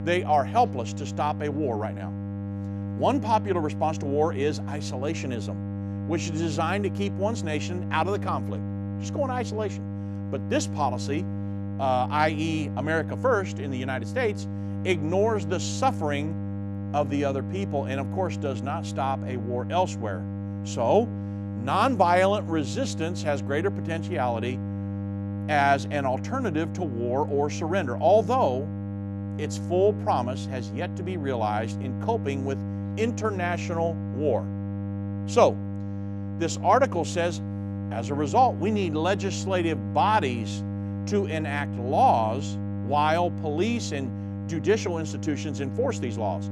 They are helpless to stop a war right now. One popular response to war is isolationism, which is designed to keep one's nation out of the conflict. Just go in isolation. But this policy, uh, i.e., America First in the United States, ignores the suffering of the other people and, of course, does not stop a war elsewhere. So, nonviolent resistance has greater potentiality as an alternative to war or surrender, although its full promise has yet to be realized in coping with international war. So, this article says. As a result, we need legislative bodies to enact laws while police and judicial institutions enforce these laws.